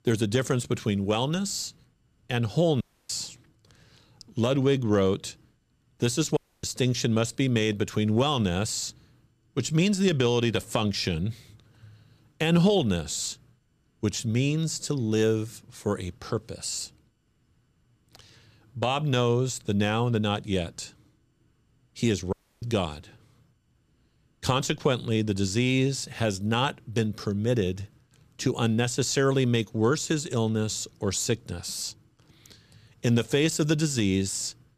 there's a difference between wellness and wholeness. Ludwig wrote, this is why distinction must be made between wellness, which means the ability to function, and wholeness, which means to live for a purpose. Bob knows the now and the not yet. He is right with God. Consequently, the disease has not been permitted to unnecessarily make worse his illness or sickness. In the face of the disease,